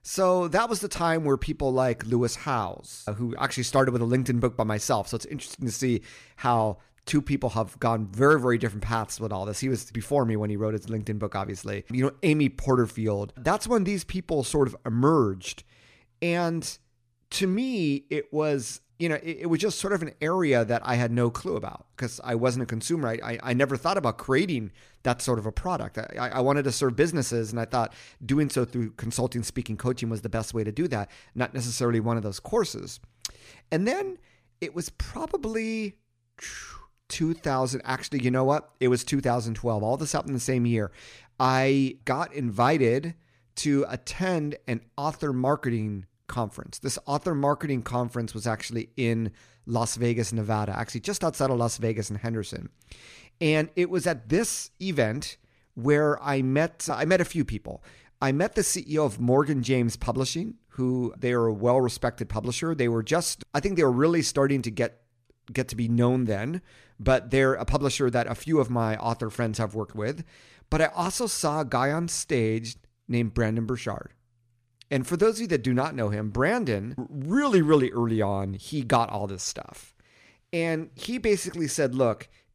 So, that was the time where people like Lewis Howes, who actually started with a LinkedIn book by myself. So, it's interesting to see how. Two people have gone very, very different paths with all this. He was before me when he wrote his LinkedIn book. Obviously, you know, Amy Porterfield. That's when these people sort of emerged, and to me, it was, you know, it, it was just sort of an area that I had no clue about because I wasn't a consumer. I, I, I never thought about creating that sort of a product. I, I wanted to serve businesses, and I thought doing so through consulting, speaking, coaching was the best way to do that. Not necessarily one of those courses. And then it was probably. 2000 actually you know what it was 2012 all this happened in the same year i got invited to attend an author marketing conference this author marketing conference was actually in las vegas nevada actually just outside of las vegas and henderson and it was at this event where i met i met a few people i met the ceo of morgan james publishing who they are a well-respected publisher they were just i think they were really starting to get Get to be known then, but they're a publisher that a few of my author friends have worked with. But I also saw a guy on stage named Brandon Burchard. And for those of you that do not know him, Brandon, really, really early on, he got all this stuff. And he basically said, Look,